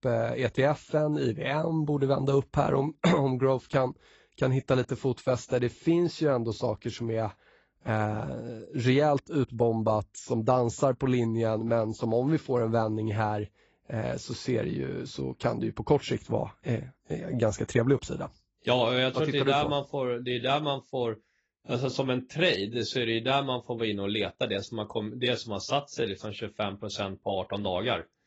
eh, ETFen, IVM borde vända upp här om, om Growth kan, kan hitta lite fotfäste. Det finns ju ändå saker som är eh, rejält utbombat, som dansar på linjen, men som om vi får en vändning här eh, så, ser det ju, så kan det ju på kort sikt vara eh, en ganska trevlig uppsida. Ja, jag Vad tror att det är, där man får, det är där man får, alltså som en trade, så är det där man får vara inne och leta det som har satt sig liksom 25% på 18 dagar.